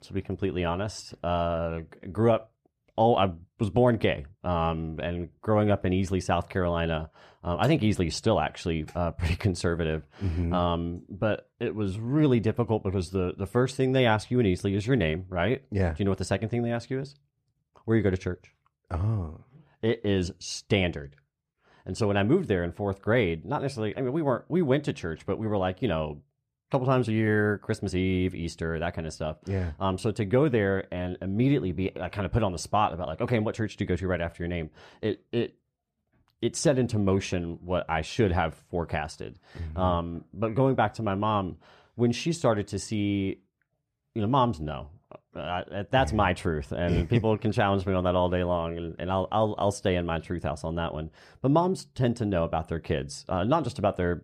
to be completely honest. I uh, g- grew up, oh, I was born gay. Um, and growing up in Easley, South Carolina, uh, I think Easley is still actually uh, pretty conservative. Mm-hmm. Um, but it was really difficult because the, the first thing they ask you in Easley is your name, right? Yeah. Do you know what the second thing they ask you is? Where you go to church. Oh. It is standard. And so when I moved there in fourth grade, not necessarily, I mean, we weren't, we went to church, but we were like, you know, a couple times a year, Christmas Eve, Easter, that kind of stuff. Yeah. Um, so to go there and immediately be I kind of put on the spot about like, okay, and what church do you go to right after your name? It, it, it set into motion what I should have forecasted. Mm-hmm. Um, but going back to my mom, when she started to see, you know, moms know. Uh, that's my truth, and people can challenge me on that all day long, and, and I'll, I'll I'll stay in my truth house on that one. But moms tend to know about their kids, uh, not just about their